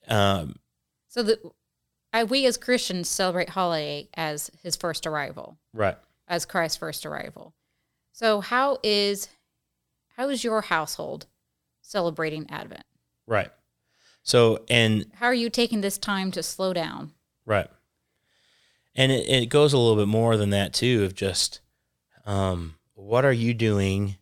so the i we as christians celebrate holiday as his first arrival right as christ's first arrival so how is how is your household celebrating advent right so and how are you taking this time to slow down right and it, it goes a little bit more than that too. Of just, um, what are you doing